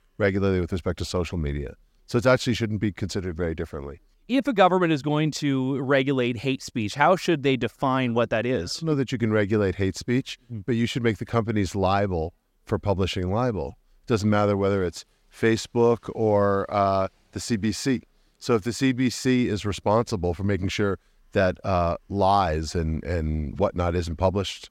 regularly with respect to social media. so it actually shouldn't be considered very differently. if a government is going to regulate hate speech, how should they define what that is? i don't know that you can regulate hate speech, mm-hmm. but you should make the companies liable for publishing libel. it doesn't matter whether it's facebook or uh, the cbc so if the cbc is responsible for making sure that uh, lies and, and whatnot isn't published